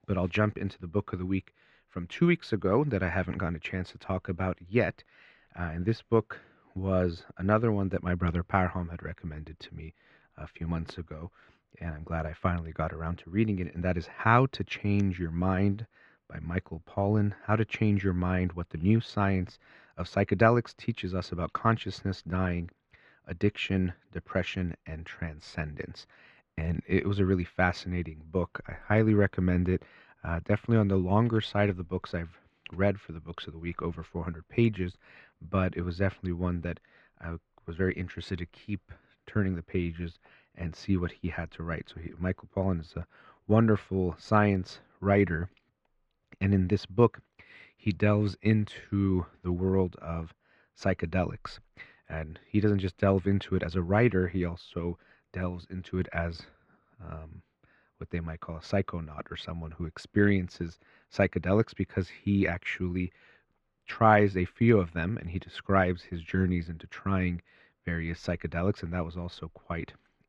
But I'll jump into the book of the week from two weeks ago that I haven't gotten a chance to talk about yet. Uh, and this book was another one that my brother Parham had recommended to me a few months ago. And I'm glad I finally got around to reading it. And that is How to Change Your Mind by Michael Pollan. How to Change Your Mind, What the New Science of Psychedelics Teaches Us About Consciousness, Dying, Addiction, Depression, and Transcendence. And it was a really fascinating book. I highly recommend it. Uh, definitely on the longer side of the books I've read for the books of the week, over 400 pages, but it was definitely one that I was very interested to keep turning the pages and see what he had to write. So, he, Michael Pollan is a wonderful science writer. And in this book, he delves into the world of psychedelics. And he doesn't just delve into it as a writer, he also Delves into it as um, what they might call a psychonaut or someone who experiences psychedelics because he actually tries a few of them and he describes his journeys into trying various psychedelics, and that was also quite